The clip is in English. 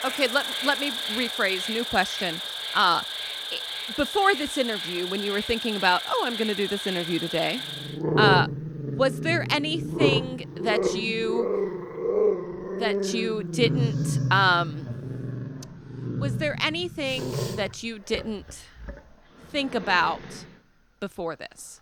okay let, let me rephrase new question uh, before this interview when you were thinking about oh I'm going to do this interview today uh was there anything that you that you didn't um, was there anything that you didn't think about before this